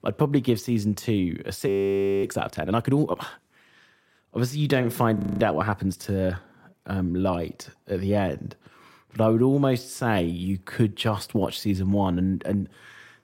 I'd probably give season two a six out of ten. And I could all. Obviously, you don't find out what happens to um Light at the end. But I would almost say you could just watch season one, and, and